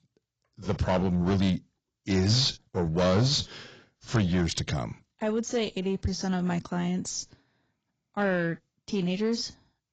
the problem really is or was for years to come. I would say 80% of my clients are teenagers